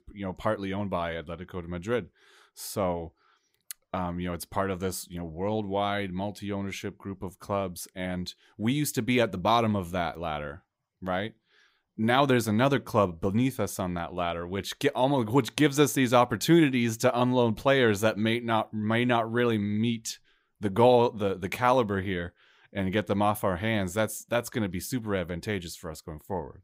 you know, partly owned by Atletico de Madrid. So. Um, you know, it's part of this you know worldwide multi ownership group of clubs, and we used to be at the bottom of that ladder, right? Now there's another club beneath us on that ladder, which ge- almost which gives us these opportunities to unload players that may not may not really meet the goal, the the caliber here and get them off our hands. That's that's going to be super advantageous for us going forward.